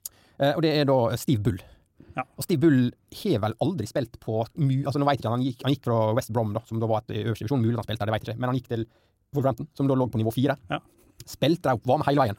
og det er da Steve Bull. Ja. Og Steve Bull har vel aldri spilt på altså Nå veit jeg ikke, han gikk, han gikk fra West Brom, da som da var i øverste divisjon, mulig at han spilte her det veit jeg ikke, men han gikk til Fool Franton, som da lå på nivå fire. Ja. Spilte de opp, var med hele veien